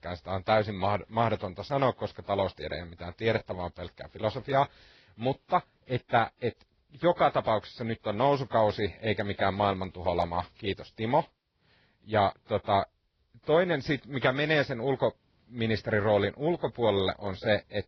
Sitä on täysin mahdotonta sanoa, koska taloustiede ei mitään tiedettävää, pelkkää filosofiaa, mutta että... että joka tapauksessa nyt on nousukausi, eikä mikään tuholama. Kiitos Timo. Ja tota, toinen, sit, mikä menee sen ulkoministeriroolin ulkopuolelle, on se,